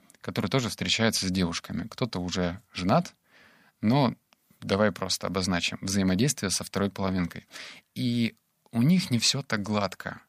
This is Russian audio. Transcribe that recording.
которые тоже встречаются с девушками. Кто-то уже женат, но давай просто обозначим взаимодействие со второй половинкой. И у них не все так гладко.